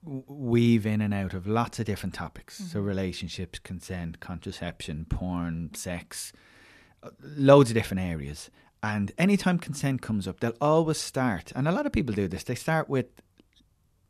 weave in and out of lots of different topics. Mm-hmm. So relationships, consent, contraception, porn, sex loads of different areas and anytime consent comes up they'll always start and a lot of people do this they start with